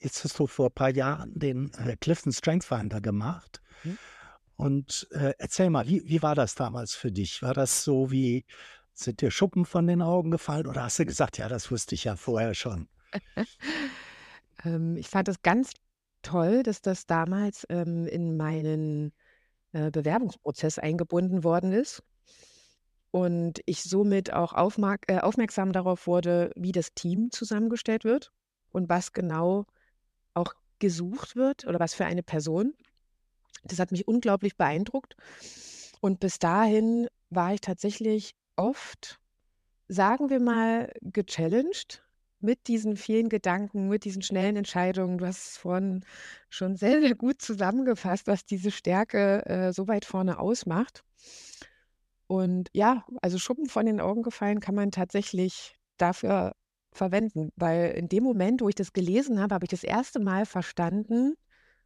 hast du vor ein paar Jahren den äh, Clifton Strength Finder gemacht. Hm. Und äh, erzähl mal, wie, wie war das damals für dich? War das so wie. Sind dir Schuppen von den Augen gefallen oder hast du gesagt, ja, das wusste ich ja vorher schon? ich fand es ganz toll, dass das damals in meinen Bewerbungsprozess eingebunden worden ist und ich somit auch aufmerksam darauf wurde, wie das Team zusammengestellt wird und was genau auch gesucht wird oder was für eine Person. Das hat mich unglaublich beeindruckt und bis dahin war ich tatsächlich. Oft, sagen wir mal, gechallenged mit diesen vielen Gedanken, mit diesen schnellen Entscheidungen. Du hast es vorhin schon sehr, sehr gut zusammengefasst, was diese Stärke äh, so weit vorne ausmacht. Und ja, also Schuppen von den Augen gefallen kann man tatsächlich dafür verwenden, weil in dem Moment, wo ich das gelesen habe, habe ich das erste Mal verstanden,